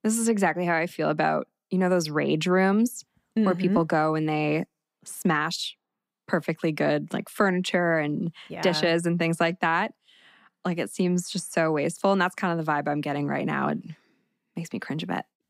this is exactly how i feel about you know those rage rooms mm-hmm. where people go and they smash perfectly good like furniture and yeah. dishes and things like that like it seems just so wasteful and that's kind of the vibe i'm getting right now and, makes me cringe a bit